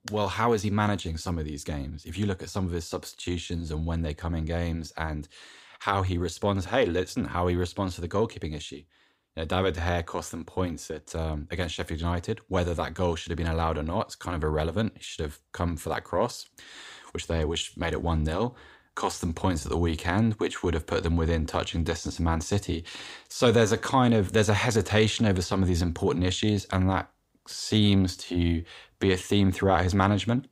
well how is he managing some of these games if you look at some of his substitutions and when they come in games and how he responds hey listen how he responds to the goalkeeping issue David De Gea cost them points at um, against Sheffield United. Whether that goal should have been allowed or not, it's kind of irrelevant. He should have come for that cross, which they which made it one 0 Cost them points at the weekend, which would have put them within touching distance of Man City. So there's a kind of there's a hesitation over some of these important issues, and that seems to be a theme throughout his management.